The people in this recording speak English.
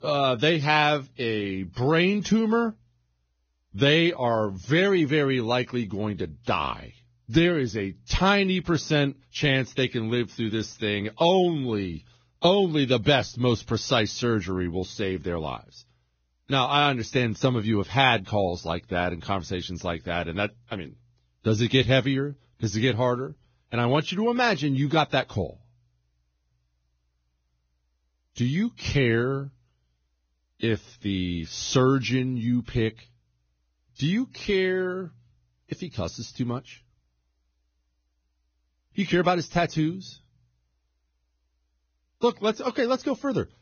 Uh, they have a brain tumor. They are very, very likely going to die. There is a tiny percent chance they can live through this thing. Only, only the best, most precise surgery will save their lives. Now, I understand some of you have had calls like that and conversations like that. And that, I mean, does it get heavier? Does it get harder? And I want you to imagine you got that call. Do you care if the surgeon you pick? do you care if he cusses too much? do you care about his tattoos? look, let's, okay, let's go further.